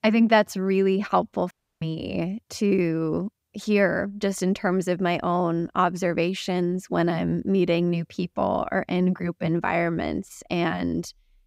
I think that's really helpful me to hear just in terms of my own observations when I'm meeting new people or in group environments, and